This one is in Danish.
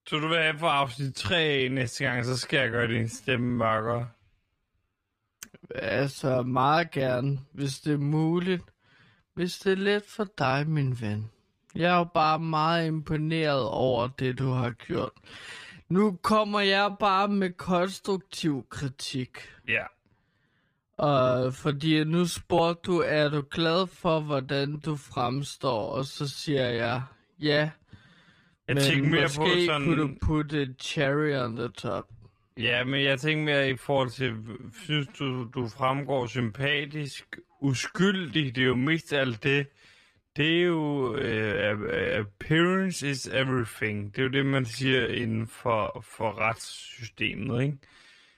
Så du vil have for afsnit 3 næste gang, så skal jeg gøre din stemme mørkere? Altså meget gerne, hvis det er muligt. Hvis det er let for dig, min ven. Jeg er jo bare meget imponeret over det, du har gjort. Nu kommer jeg bare med konstruktiv kritik. Ja. Og, fordi jeg nu du er du glad for, hvordan du fremstår? Og så siger jeg, ja. Jeg tænker men mere måske kunne du putte cherry on the top. Ja, men jeg tænker mere i forhold til, synes du, du fremgår sympatisk, uskyldig, det er jo mest alt det. Det er jo, uh, appearance is everything. Det er jo det, man siger inden for, for retssystemet, ikke?